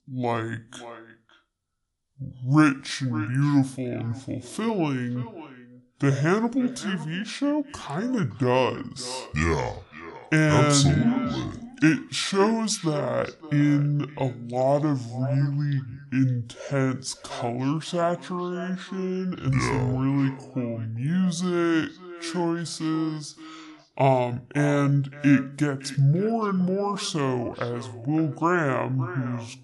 like rich and beautiful and fulfilling the Hannibal TV show kind of does yeah. And Absolutely. It shows that in a lot of really intense color saturation and yeah. some really cool music choices. Um, and it gets more and more so as Will Graham, who's